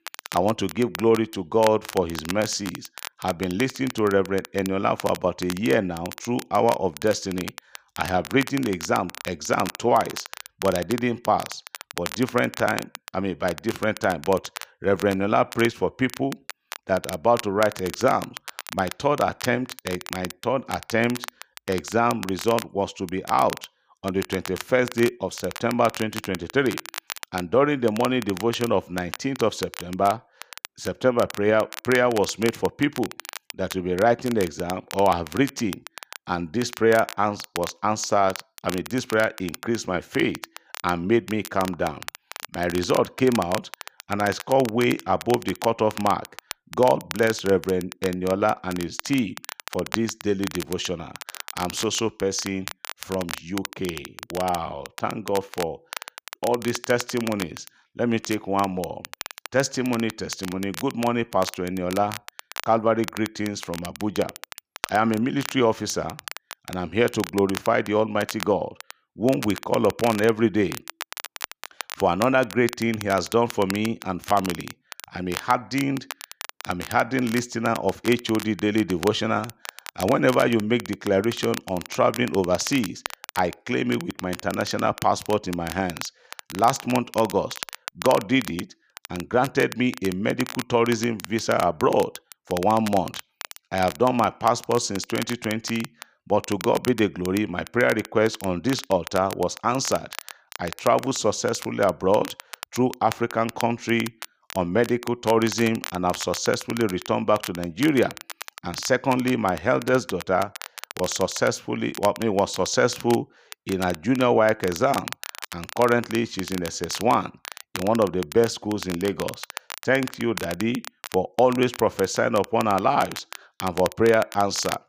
i want to give glory to god for his mercies i've been listening to reverend eniola for about a year now through hour of destiny i have written the exam, exam twice but i didn't pass but different time i mean by different time but reverend eniola prays for people that are about to write exams my third attempt my third attempt exam result was to be out on the 21st day of september 2023 and during the morning devotion of 19th of September, September prayer prayer was made for people that will be writing the exam or have written. And this prayer was answered. I mean, this prayer increased my faith and made me calm down. My result came out and I scored way above the cutoff mark. God bless Reverend Eniola and his team for this daily devotional. I'm social person from UK. Wow. Thank God for all these testimonies let me take one more testimony testimony good morning pastor eniola calvary greetings from abuja i am a military officer and i'm here to glorify the almighty god whom we call upon every day for another great thing he has done for me and family i'm a i'm a hardened listener of hod daily devotional and whenever you make declaration on traveling overseas i claim it with my international passport in my hands Last month, August, God did it and granted me a medical tourism visa abroad for one month. I have done my passport since 2020, but to God be the glory, my prayer request on this altar was answered. I traveled successfully abroad, through African country, on medical tourism, and have successfully returned back to Nigeria. And secondly, my eldest daughter was what me was successful in a junior work exam. And currently, she's in SS1, in one of the best schools in Lagos. Thank you, Daddy, for always prophesying upon our lives and for prayer and answer.